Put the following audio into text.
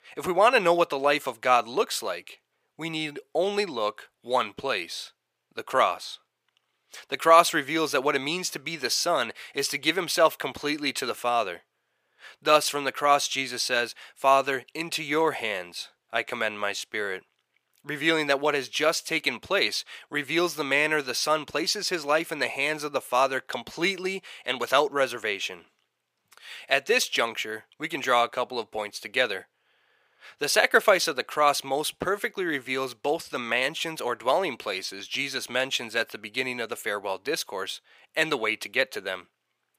If we want to know what the life of God looks like, we need only look one place, the cross. The cross reveals that what it means to be the Son is to give himself completely to the Father. Thus from the cross Jesus says, Father, into your hands I commend my spirit, revealing that what has just taken place reveals the manner the Son places his life in the hands of the Father completely and without reservation. At this juncture, we can draw a couple of points together. The sacrifice of the cross most perfectly reveals both the mansions or dwelling places Jesus mentions at the beginning of the farewell discourse and the way to get to them.